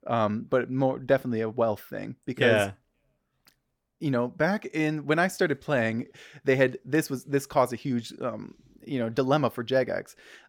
um but more definitely a wealth thing because yeah. you know back in when i started playing they had this was this caused a huge um you know dilemma for Jagex